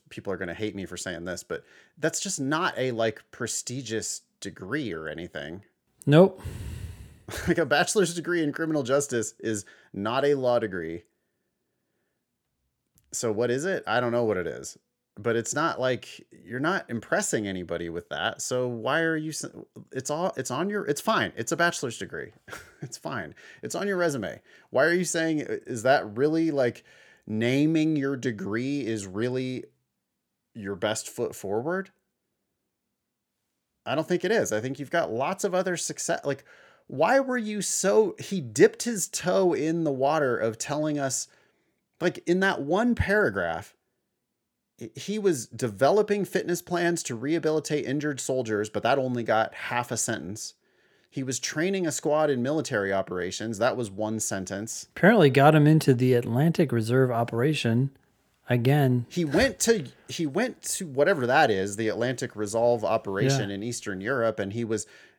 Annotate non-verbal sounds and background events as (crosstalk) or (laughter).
people are going to hate me for saying this, but that's just not a like prestigious degree or anything. Nope. (laughs) like a bachelor's degree in criminal justice is not a law degree. So, what is it? I don't know what it is, but it's not like you're not impressing anybody with that. So, why are you? It's all, it's on your, it's fine. It's a bachelor's degree. (laughs) it's fine. It's on your resume. Why are you saying, is that really like naming your degree is really your best foot forward? I don't think it is. I think you've got lots of other success. Like, why were you so? He dipped his toe in the water of telling us. Like in that one paragraph, he was developing fitness plans to rehabilitate injured soldiers, but that only got half a sentence. He was training a squad in military operations. That was one sentence. Apparently, got him into the Atlantic Reserve operation again. He went to he went to whatever that is, the Atlantic Resolve operation yeah. in Eastern Europe, and he was